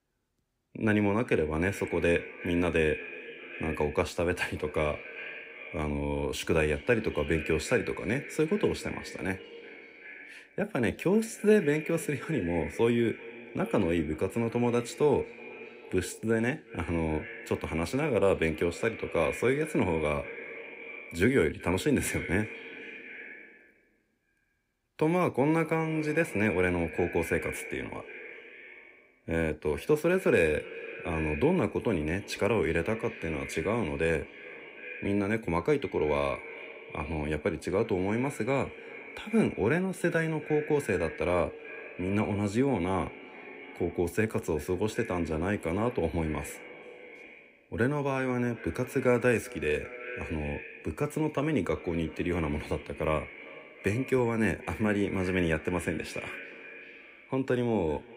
何もなければね、そこでみんなで、なんかお菓子食べたりとか、あの、宿題やったりとか、勉強したりとかね、そういうことをしてましたね。やっぱね、教室で勉強するよりも、そういう仲のいい部活の友達と、部室でね、あの、ちょっと話しながら勉強したりとか、そういうやつの方が、授業より楽しいんですよね。と、まあ、こんな感じですね、俺の高校生活っていうのは。えっと、人それぞれ、あの、どんなことにね、力を入れたかっていうのは違うので、みんなね、細かいところは、あの、やっぱり違うと思いますが、多分、俺の世代の高校生だったら、みんな同じような高校生活を過ごしてたんじゃないかなと思います。俺の場合はね、部活が大好きで、あの、部活のために学校に行ってるようなものだったから、勉強はね、あんまり真面目にやってませんでした。本当にもう